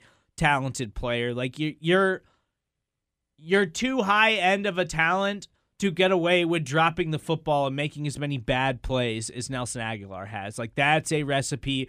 talented player. Like you you're you're too high end of a talent to get away with dropping the football and making as many bad plays as Nelson Aguilar has. Like that's a recipe